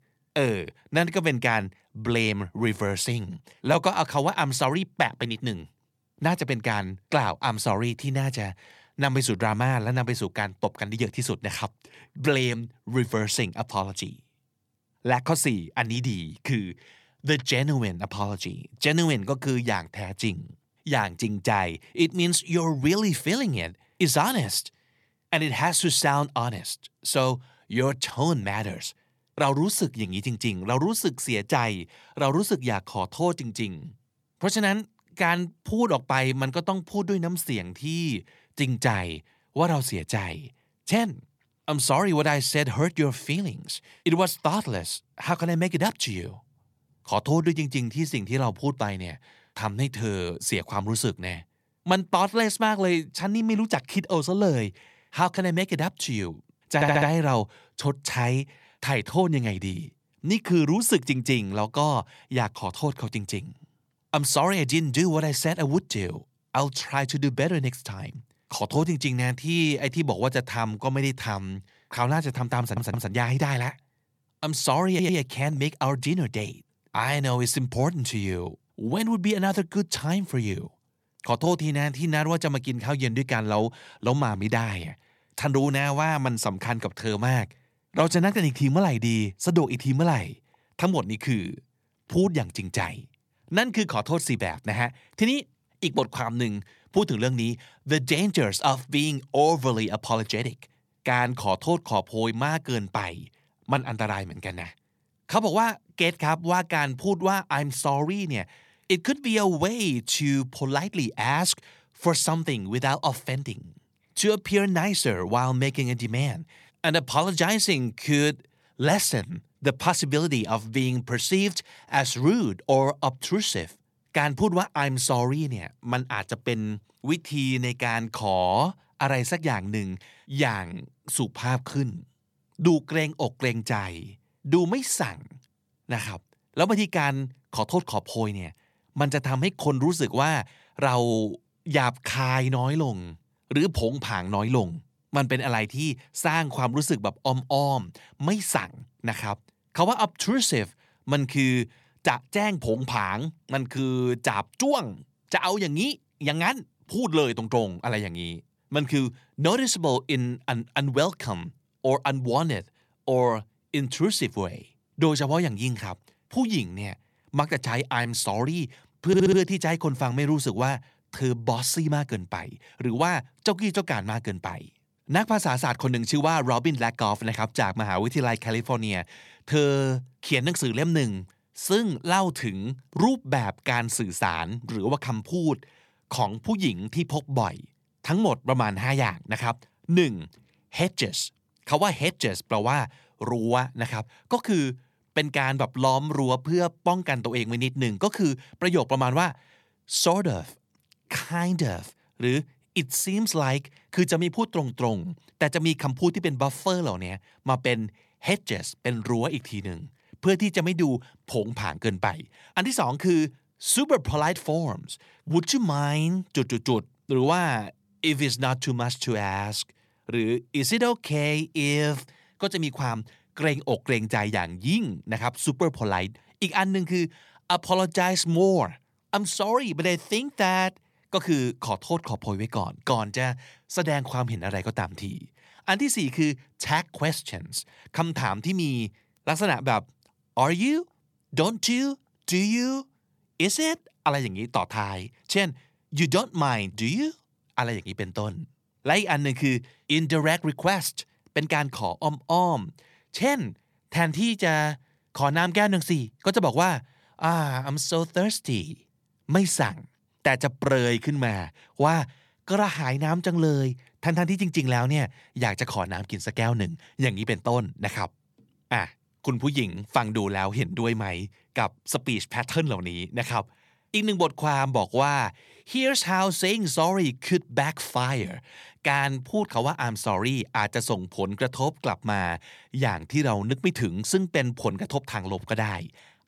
เออนั่นก็เป็นการ blame reversing แล้วก็เอาคาว่า I'm sorry แปะไปนิดหนึ่งน่าจะเป็นการกล่าว I'm sorry ที่น่าจะนำไปสู่ดราม่าและนำไปสู่การตบกันได้เยอะที่สุดนะครับ blame reversing apology และข้อ4อันนี้ดีคือ the genuine apology genuine ก็คืออย่างแท้จริงอย่างจริงใจ it means you're really feeling it it's honest and it has to sound honest so your tone matters เรารู้สึกอย่างนี้จริงๆเรารู้สึกเสียใจเรารู้สึกอยากขอโทษจริงๆเพราะฉะนั้นการพูดออกไปมันก็ต้องพูดด้วยน้ำเสียงที่จริงใจว่าเราเสียใจเช่น I'm sorry what I said hurt your feelings it was thoughtless how can I make it up to you ขอโทษด้วยจริงๆที่สิ่งที่เราพูดไปเนี่ยทำให้เธอเสียความรู้สึกเน่มันตอ o u g h l e s s มากเลยฉันนี่ไม่รู้จักคิดเออซะเลย How can I make it up to you? ใจะให้เราชดใช้ไถ่โทษยังไงดีนี่คือรู้สึกจริงๆแล้วก็อยากขอโทษเขาจริงๆ I'm sorry I didn't do what I said I would do I'll try to do better next time ขอโทษจริงๆนะที่ไอ้ที่บอกว่าจะทำก็ไม่ได้ทำคราวหน้าจะทำตามสัญญาให้ได้ละ I'm sorry I can't make our dinner date I know it's important to you When would be another good time for you ขอโทษทีนะที่นะัดว่าจะมากินข้าวเย็ยนด้วยกรรันแล้วแล้วมาไม่ได้ท่านรู้แนะว่ามันสําคัญกับเธอมากเราจะนัดกันอีกทีเมื่อไหร่ดีสะดวกอีกทีเมื่อไหร่ทั้งหมดนี้คือพูดอย่างจริงใจนั่นคือขอโทษสี่แบบนะฮะทีนี้อีกบทความหนึ่งพูดถึงเรื่องนี้ The dangers of being overly apologetic การขอโทษขอโพยมากเกินไปมันอันตรายเหมือนกันนะเขาบอกว่าเกตครับว่าการพูดว่า I'm sorry เนี่ย it could be a way to politely ask for something without offending to appear nicer while making a demand and apologizing could lessen the possibility of being perceived as rude or obtrusive การพูดว่า I'm sorry เนี่ยมันอาจจะเป็นวิธีในการขออะไรสักอย่างหนึ่งอย่างสุภาพขึ้นดูเกรงอกเกรงใจดูไม่สั่งนะครับแล้ววิธีการขอโทษขอโพยเนี่ยมันจะทำให้คนรู้สึกว่าเราหยาบคายน้อยลงหรือผงผางน้อยลงมันเป็นอะไรที่สร้างความรู้สึกแบบอ้ออมๆไม่สั่งนะครับคาว่า o b t r u s i v e มันคือจะแจ้งผงผางมันคือจับจ้วงจะเอาอย่างนี้อย่างนั้นพูดเลยตรงๆอะไรอย่างนี้มันคือ noticeable in an unwelcome or unwanted or intrusive way โดยเฉพาะอย่างยิ่งครับผู้หญิงเนี่ยมักจะใช้ I'm sorry เพื่อที่จะให้คนฟังไม่รู้สึกว่าเธอบอสซี่มากเกินไปหรือว่าเจ้ากี้เจ้าการมากเกินไปนักภาษาศาสตร์คนหนึ่งชื่อว่าโรบินแล็กกอฟนะครับจากมหาวิทยาลัยแคลิฟอร์เนียเธอเขียนหนังสือเล่มหนึ่งซึ่งเล่าถึงรูปแบบการสื่อสารหรือว่าคำพูดของผู้หญิงที่พบบ่อยทั้งหมดประมาณ5อย่างนะครับ 1. hedge เขาว่า hedge แปลว่ารั้วนะครับก็คือเป็นการแบบล้อมรั้วเพื่อป้องกันตัวเองไว้นิดหนึ่งก็คือประโยคประมาณว่า sort of Kind of หรือ it seems like คือจะมีพูดตรงๆแต่จะมีคำพูดที่เป็นบัฟเฟอร์เหล่านี้มาเป็น hedge s เป็นรั้วอีกทีหนึ่งเพื่อที่จะไม่ดูผงผางเกินไปอันที่สองคือ super polite forms Would you mind จุดๆหรือว่า if it's not too much to ask หรือ is it okay if ก็จะมีความเกรงอกเกรงใจยอย่างยิ่งนะครับ super polite อีกอันหนึ่งคือ apologize more I'm sorry but I think that ก็คือขอโทษขอโพยไว้ก่อนก่อนจะแสดงความเห็นอะไรก็ตามทีอันที่4ี่คือ tag questions คำถามที่มีลักษณะแบบ are you don't you do you is it อะไรอย่างนี้ต่อท้ายเช่น you don't mind do you อะไรอย่างนี้เป็นต้นและอันหนึ่งคือ indirect request เป็นการขออ้อมๆเช่นแทนที่จะขอน้ำแก้หนึ่งสีก็จะบอกว่า ah I'm so thirsty ไม่สั่งแต่จะเปรยขึ้นมาว่ากระหายน้ําจังเลยทันทันที่จริงๆแล้วเนี่ยอยากจะขอ,อน้ํากินสักแก้วหนึ่งอย่างนี้เป็นต้นนะครับคุณผู้หญิงฟังดูแล้วเห็นด้วยไหมกับสปีชแพทเทิร์นเหล่านี้นะครับอีกหนึ่งบทความบอกว่า here's how saying sorry could backfire การพูดคาว่า I'm sorry อาจจะส่งผลกระทบกลับมาอย่างที่เรานึกไม่ถึงซึ่งเป็นผลกระทบทางลบก็ได้